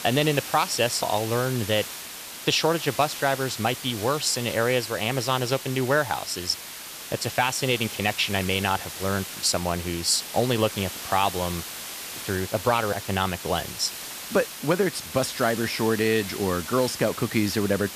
And then in the process, I'll learn that the shortage of bus drivers might be worse in areas where Amazon has opened new warehouses. That's a fascinating connection I may not have learned from someone who's only looking at the problem through a broader economic lens. But whether it's bus driver shortage or Girl Scout cookies or whatever,